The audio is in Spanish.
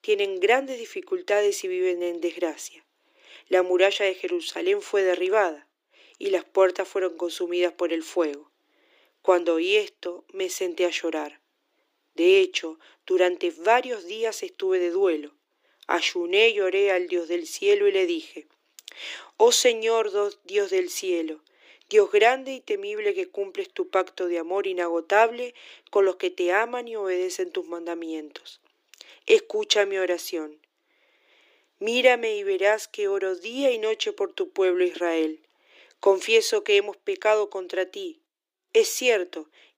tienen grandes dificultades y viven en desgracia. La muralla de Jerusalén fue derribada y las puertas fueron consumidas por el fuego. Cuando oí esto, me senté a llorar. De hecho, durante varios días estuve de duelo. Ayuné y lloré al Dios del cielo y le dije: Oh Señor Dios del cielo, Dios grande y temible que cumples tu pacto de amor inagotable con los que te aman y obedecen tus mandamientos. Escucha mi oración. Mírame y verás que oro día y noche por tu pueblo Israel. Confieso que hemos pecado contra ti. Es cierto,